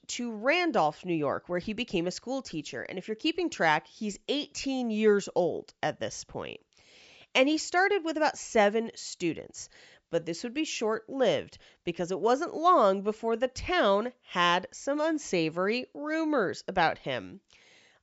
to Randolph, New York, where he became a school teacher. And if you're keeping track, he's 18 years old at this point. And he started with about seven students. But this would be short lived because it wasn't long before the town had some unsavory rumors about him.